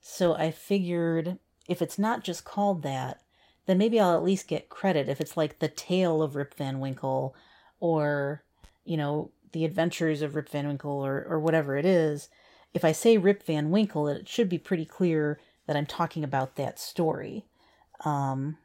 So I figured. If it's not just called that, then maybe I'll at least get credit if it's like the tale of Rip Van Winkle or, you know, the adventures of Rip Van Winkle or, or whatever it is. If I say Rip Van Winkle, it should be pretty clear that I'm talking about that story. Um,